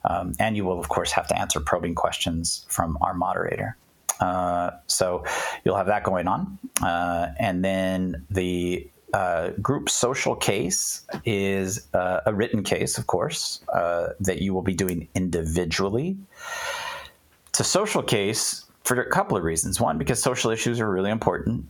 Um, and you will, of course, have to answer probing questions from our moderator. Uh, so you'll have that going on. Uh, and then the uh group social case is uh, a written case of course uh, that you will be doing individually it's a social case for a couple of reasons one because social issues are really important